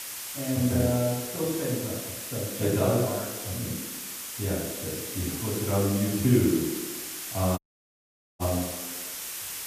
and okay. uh it still stands up so check it, it does? out mark okay mm-hmm. yeah yeah look it on the youtubes um